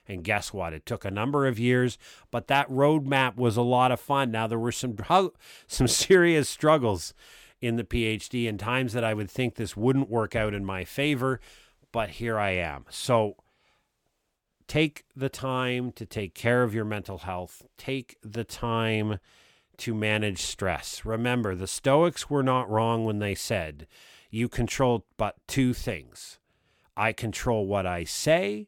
and guess what it took a number of years but that roadmap was a lot of fun now there were some some serious struggles in the phd and times that i would think this wouldn't work out in my favor but here i am so Take the time to take care of your mental health. Take the time to manage stress. Remember, the Stoics were not wrong when they said, you control but two things. I control what I say,